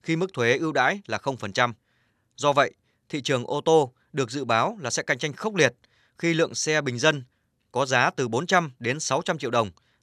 khi mức thuế ưu đãi là 0%. Do vậy, thị trường ô tô được dự báo là sẽ cạnh tranh khốc liệt khi lượng xe bình dân có giá từ 400 đến 600 triệu đồng